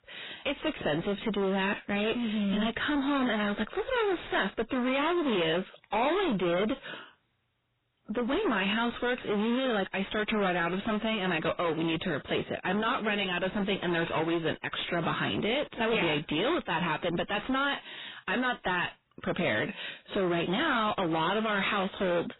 It's expensive to do that, right? Mm-hmm. And I come home and I was like, look at all this stuff. But the reality is, all I did. The way my house works is usually like I start to run out of something and I go, oh, we need to replace it. I'm not running out of something and there's always an extra behind it. That would yeah. be ideal if that happened, but that's not, I'm not that prepared. So, right now, a lot of our household